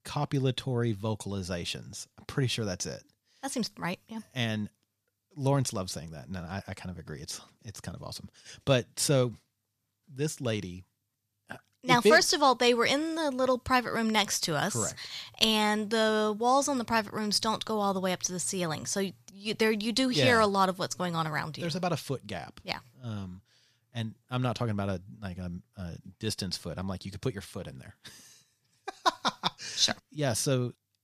copulatory vocalizations. I'm pretty sure that's it. That seems right. Yeah. And Lawrence loves saying that. And no, no, I, I kind of agree. It's, it's kind of awesome. But so this lady. Now, first it, of all, they were in the little private room next to us correct. and the walls on the private rooms don't go all the way up to the ceiling. So you, you there, you do hear yeah. a lot of what's going on around you. There's about a foot gap. Yeah. Um, and I'm not talking about a, like a, a distance foot. I'm like, you could put your foot in there. Sure. Yeah, so